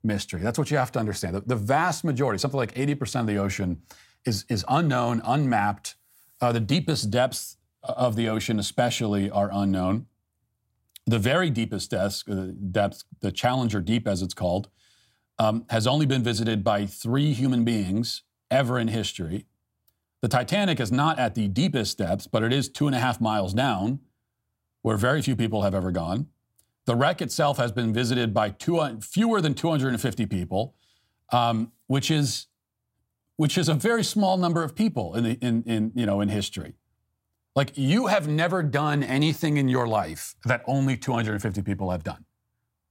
mystery. That's what you have to understand. The, the vast majority, something like 80% of the ocean, is, is unknown, unmapped, uh, the deepest depths. Of the ocean, especially, are unknown. The very deepest depth, uh, the Challenger Deep, as it's called, um, has only been visited by three human beings ever in history. The Titanic is not at the deepest depths, but it is two and a half miles down, where very few people have ever gone. The wreck itself has been visited by two, uh, fewer than two hundred and fifty people, um, which is which is a very small number of people in, the, in, in you know in history. Like, you have never done anything in your life that only 250 people have done.